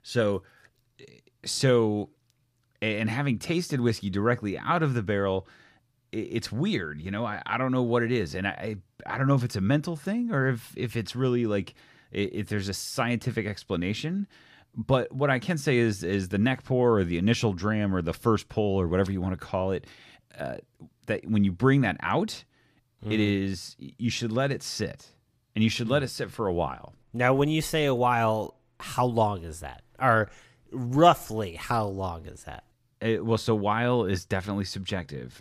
so so, and having tasted whiskey directly out of the barrel, it's weird, you know. I, I don't know what it is, and I, I don't know if it's a mental thing or if, if it's really like if there's a scientific explanation. But what I can say is is the neck pour or the initial dram or the first pull or whatever you want to call it uh, that when you bring that out, mm. it is you should let it sit, and you should mm. let it sit for a while. Now, when you say a while, how long is that? Or Roughly, how long is that? It, well, so while is definitely subjective.